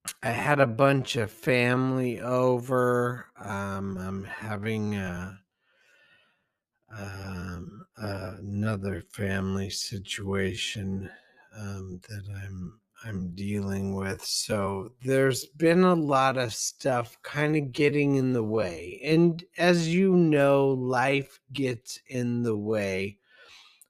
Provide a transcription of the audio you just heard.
i had a bunch of family over um, i'm having a um, another family situation um, that i'm i'm dealing with so there's been a lot of stuff kind of getting in the way and as you know life gets in the way